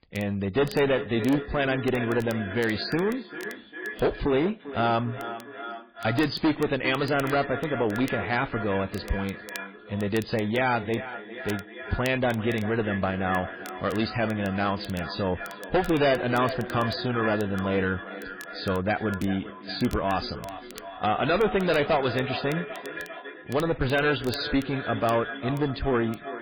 And they did say that they do plan on getting rid of them very soon hopefully um, i did speak with an amazon rep i think about a week and a half ago at this point and they did say yeah they, they planned on getting rid of them by now or at least having an announcement so hopefully that announcement comes sooner rather than later so that would be super awesome uh, another thing that i thought was interesting one of the presenters was speaking about inventory